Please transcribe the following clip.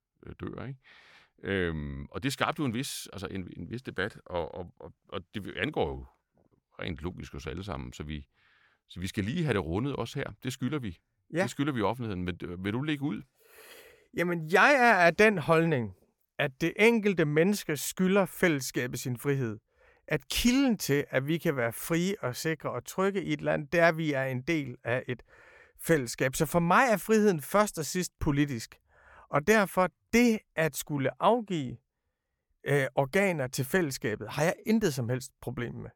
dør, ikke? Øh, og det skabte jo en vis, altså en, en vis debat, og, og, og, og det angår jo rent logisk hos alle sammen, så vi, så vi skal lige have det rundet også her. Det skylder vi. Ja. Det skylder vi offentligheden. Men vil du lægge ud? Jamen, jeg er af den holdning, at det enkelte menneske skylder fællesskabet sin frihed. At kilden til, at vi kan være frie og sikre og trygge i et land, det er, at vi er en del af et fællesskab. Så for mig er friheden først og sidst politisk. Og derfor, det at skulle afgive øh, organer til fællesskabet, har jeg intet som helst problem med.